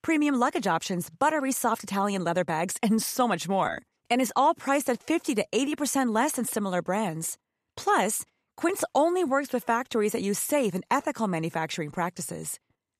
premium luggage options, buttery soft Italian leather bags, and so much more. And is all priced at 50 to 80% less than similar brands. Plus, Quince only works with factories that use safe and ethical manufacturing practices